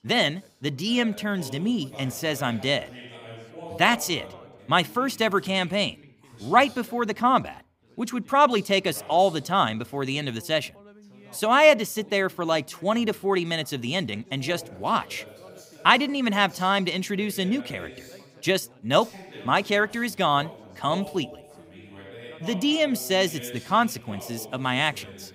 Then, the DM turns to me and says I'm dead. That's it, my first ever campaign. Right before the combat, which would probably take us all the time before the end of the session. So I had to sit there for like 20 to 40 minutes of the ending and just watch. I didn't even have time to introduce a new character. Just, nope, my character is gone completely. The DM says it's the consequences of my actions,